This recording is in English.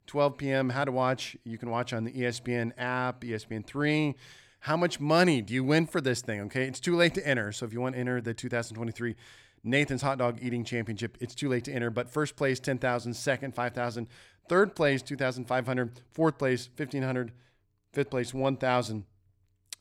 12 p.m how to watch you can watch on the espn app espn3 how much money do you win for this thing okay it's too late to enter so if you want to enter the 2023 nathan's hot dog eating championship it's too late to enter but first place 10000 second 5000 third place 2500 fourth place 1500 fifth place 1000